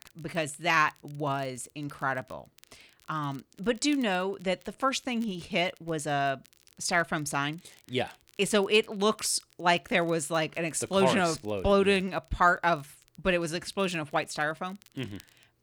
because that was incredible. Um, but do know that the first thing he hit was a styrofoam sign. Yeah. So it looks like there was like an explosion of exploding a part of, but it was an explosion of white styrofoam. Mm hmm